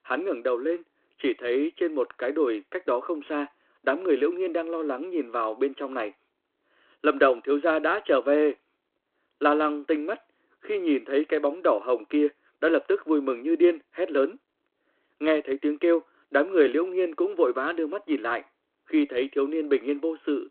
hắn ngẩng đầu lên, chỉ thấy trên một cái đồi cách đó không xa, đám người Liễu Nghiên đang lo lắng nhìn vào bên trong này. Lâm Động thiếu gia đã trở về. La Lăng tinh mắt khi nhìn thấy cái bóng đỏ hồng kia đã lập tức vui mừng như điên hét lớn: Nghe thấy tiếng kêu, đám người liễu nghiên cũng vội vã đưa mắt nhìn lại. Khi thấy thiếu niên bình yên vô sự,